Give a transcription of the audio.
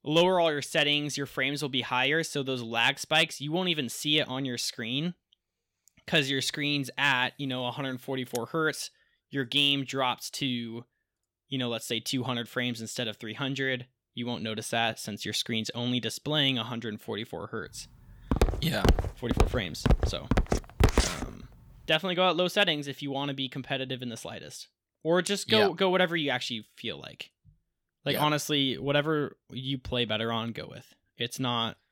lower all your settings, your frames will be higher. So those lag spikes, you won't even see it on your screen because your screen's at, you know, 144 hertz. Your game drops to, you know, let's say 200 frames instead of 300. You won't notice that since your screen's only displaying 144 hertz. Yeah. 44 frames. So um, definitely go at low settings if you want to be competitive in the slightest. Or just go yeah. go whatever you actually feel like. Like yeah. honestly, whatever you play better on, go with. It's not